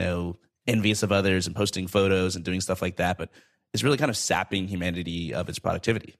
envious of others and posting photos and doing stuff like that, but it's really kind of sapping humanity of its productivity.